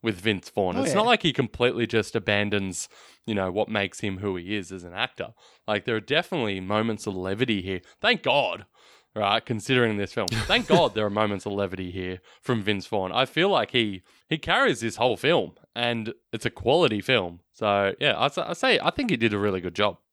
with Vince Vaughn. Oh, it's yeah. not like he completely just abandons, you know, what makes him who he is as an actor. Like there are definitely moments of levity here. Thank God, right? Considering this film, thank God there are moments of levity here from Vince Vaughn. I feel like he he carries this whole film, and it's a quality film. So yeah, I, I say I think he did a really good job.